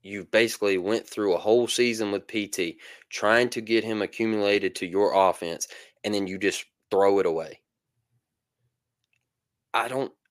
you basically went through a whole season with PT trying to get him accumulated to your offense, and then you just throw it away. I don't,